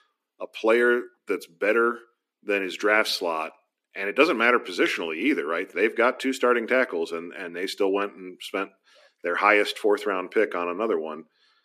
a player that's better than his draft slot, and it doesn't matter positionally either, right? They've got two starting tackles, and, and they still went and spent their highest fourth round pick on another one.